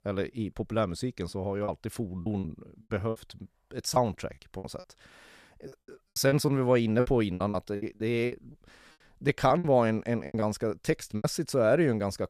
eller i populärmusiken så har ju alltid fordon behövt ett soundtrack på något sätt. Sen som vi var inne på innan att det, det, är, det kan vara en, en, en ganska textmässigt så är det ju en ganska